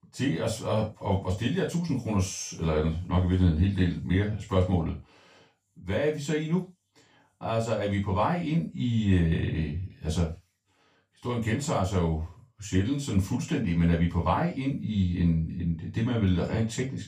til at stille jer tusind kroner, eller nok i virkeligheden en hel del mere spørgsmålet. Hvad er vi så i nu? Altså, er vi på vej ind i... altså, historien gentager sig jo sjældent sådan fuldstændig, men er vi på vej ind i en, en, det, man vil rent